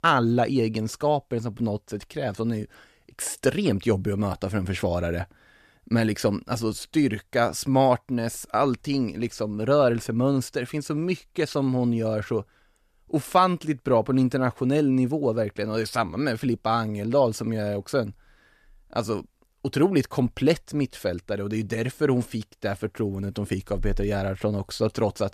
alla egenskaper som på något sätt krävs. Hon är extremt jobbig att möta för en försvarare. Men liksom, alltså styrka, smartness, allting, liksom rörelsemönster. Det finns så mycket som hon gör så ofantligt bra på en internationell nivå verkligen. Och det är samma med Filippa Angeldal som jag är också en, alltså, otroligt komplett mittfältare. Och det är ju därför hon fick det här förtroendet hon fick av Peter Gerhardsson också. Trots